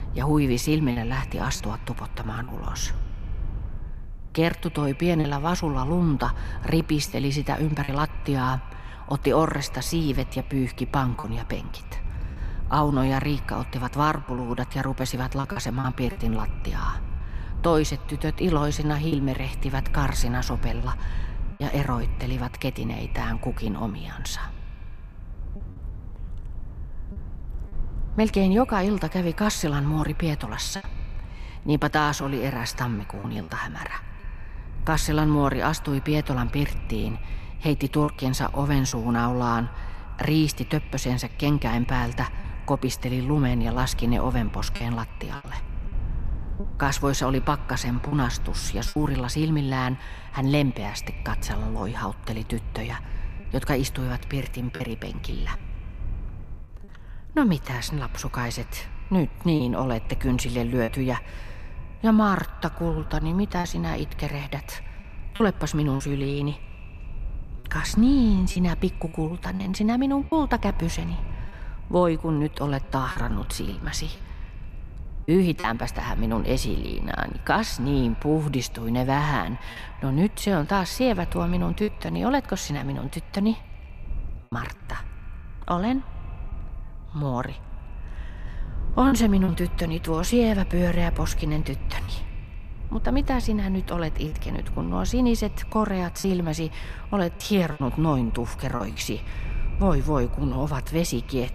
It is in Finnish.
ja huivi silmillä lähti astua tupottamaan ulos. Kerttu toi pienellä vasulla lunta, ripisteli sitä ympäri lattiaa, otti orresta siivet ja pyyhki pankon ja penkit. Aunoja ja Riikka ottivat varpuluudat ja rupesivat lakasemaan piirtin lattiaa. Toiset tytöt iloisina hilmerehtivät karsina sopella ja eroittelivat ketineitään kukin omiansa. Melkein joka ilta kävi Kassilan muori Pietolassa. Niinpä taas oli eräs tammikuun iltahämärä. Kassilan muori astui Pietolan pirttiin, heitti turkkinsa oven suunaulaan, riisti töppösensä kenkäin päältä, kopisteli lumen ja laski ne oven lattialle. Kasvoissa oli pakkasen punastus ja suurilla silmillään hän lempeästi katsella loihautteli tyttöjä, jotka istuivat pirtin peripenkillä. No mitäs lapsukaiset, nyt niin olette kynsille lyötyjä. Ja Martta kultani, mitä sinä itkerehdät? Tulepas minun syliini. Kas niin sinä pikkukultanen, sinä minun kultakäpyseni. Voi kun nyt olet tahrannut silmäsi. Pyyhitäänpäs tähän minun esiliinaani. Kas niin, puhdistui ne vähän. No nyt se on taas sievä tuo minun tyttöni. Oletko sinä minun tyttöni? Martta. Olen muori. On se minun tyttöni, tuo sievä pyöreä poskinen tyttöni. Mutta mitä sinä nyt olet itkenyt, kun nuo siniset koreat silmäsi olet hieronut noin tuhkeroiksi? Voi voi, kun ovat